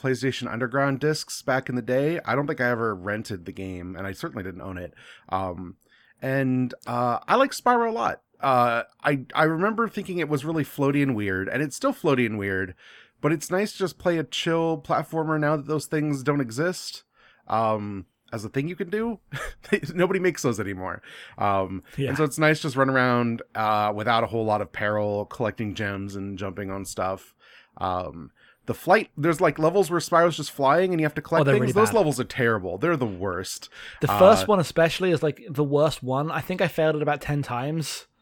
underground discs back in the day i don't think i ever rented the game and i certainly didn't own it um and uh i like spyro a lot uh, I I remember thinking it was really floaty and weird, and it's still floaty and weird. But it's nice to just play a chill platformer now that those things don't exist Um, as a thing you can do. Nobody makes those anymore, um, yeah. and so it's nice just run around uh, without a whole lot of peril, collecting gems and jumping on stuff. Um, The flight there's like levels where Spyro's just flying, and you have to collect oh, things. Really those bad. levels are terrible. They're the worst. The uh, first one especially is like the worst one. I think I failed it about ten times